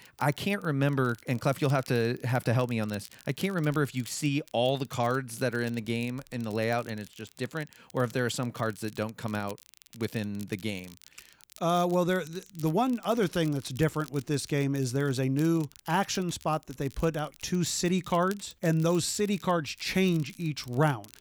I can't remember, and clef you'll have to have to help me on this. I can't remember if you see all the cards that are in the game in the layout and it's just different, or if there are some cards that don't come out within the game. Uh, well there the one other thing that's different with this game is there's a new action spot that they put out two city cards and those city cards change each round.